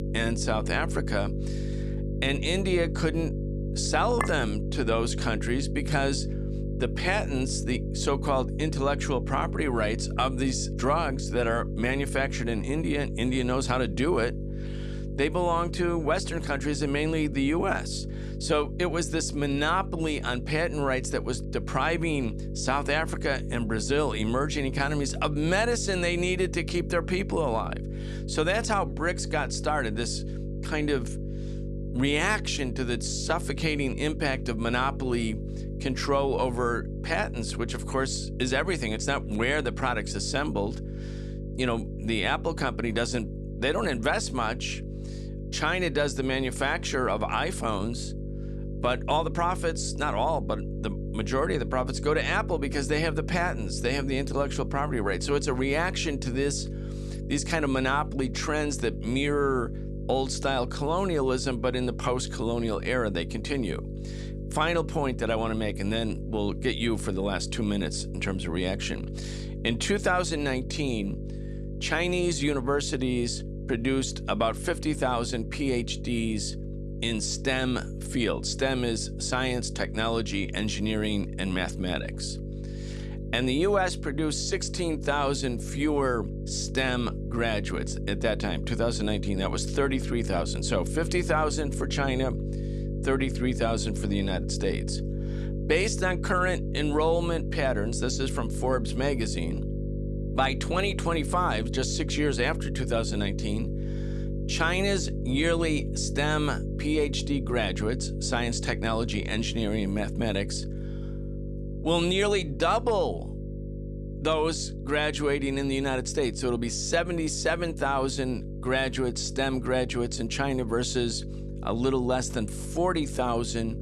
and south africa and india couldn't sell them to those countries because the patents the so-called intellectual property rights of these drugs that are manufactured in india and india knows how to do it they belong to Western countries and mainly the US. So it was this monopoly on patent rights that was depriving South Africa and Brazil, emerging economies, of medicine they needed to keep their people alive. So that's how BRICS got started this kind of reaction to the suffocating impact of monopoly control over patents, which of course is everything. It's not where the product's assembled. You know, the Apple company doesn't, they don't invest much. China does the manufacture of iPhones but all the profits not all but the majority of the profits go to Apple because they have the patents they have the intellectual property rights so it's a reaction to this these kind of monopoly trends that mirror old-style colonialism but in the post-colonial era they continue final point that I want to make and then we'll get you for the last 2 minutes in terms of reaction in 2019 Chinese universities Produced about 50,000 PhDs in STEM fields. STEM is science, technology, engineering, and mathematics. And the US produced 16,000 fewer STEM graduates at that time, 2019. That was 33,000. So 50,000 for China, 33,000 for the United States. Based on current enrollment patterns, this is from Forbes magazine. By 2025, just six years after 2019, China's yearly STEM PhD graduates, science, technology, engineering, and mathematics, will nearly double those graduating in the United States. So it'll be 77,000 graduates, STEM graduates in China versus a little less than 40,000